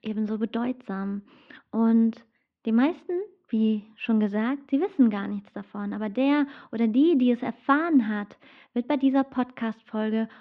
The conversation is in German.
ebenso bedeutsam. Und die meisten, wie schon gesagt, die wissen gar nichts davon. Aber der oder die, die es erfahren hat, wird bei dieser Podcast-Folge